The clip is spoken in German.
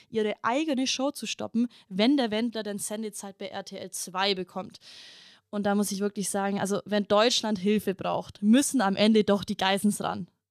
ihre eigene Show zu stoppen, wenn der Wendler dann Sendezeit bei RTL 2 bekommt. Und da muss ich wirklich sagen, also wenn Deutschland Hilfe braucht, müssen am Ende doch die Geißens ran.